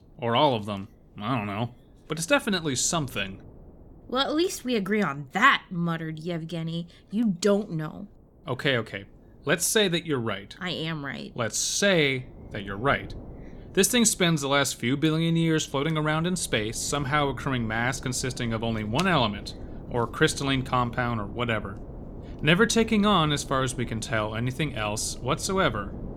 Or all of them. I don't know. But it's definitely something. Well, at least we agree on that, muttered Yevgeny. You don't know. Okay, okay. Let's say that you're right. I am right. Let's say that you're right. This thing spends the last few billion years floating around in space, somehow accruing mass consisting of only one element, or a crystalline compound, or whatever. Never taking on, as far as we can tell, anything else whatsoever.